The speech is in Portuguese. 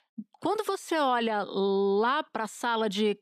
quando você olha lá para a sala de